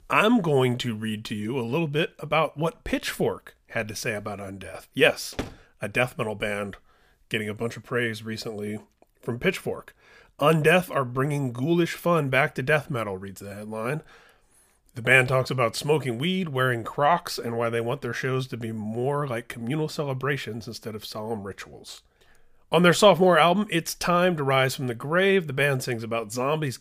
I'm going to read to you a little bit about what Pitchfork had to say about Undeath. Yes, a death metal band getting a bunch of praise recently from Pitchfork. Undeath are bringing ghoulish fun back to death metal, reads the headline. The band talks about smoking weed, wearing crocs, and why they want their shows to be more like communal celebrations instead of solemn rituals. On their sophomore album, It's Time to Rise from the Grave, the band sings about zombies,